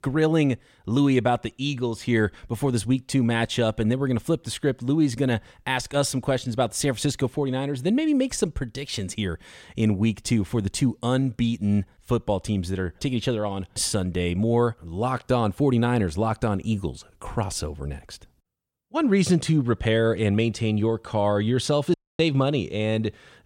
grilling Louis about the Eagles here before this week two matchup, and then we're going to flip the script. Louis is going to ask us some questions about the San Francisco 49ers, then maybe make some predictions here in week two for the two unbeaten football teams that are taking each other on Sunday. More Locked On 49ers, Locked On Eagles crossover next. One reason to repair and maintain your car yourself is save money and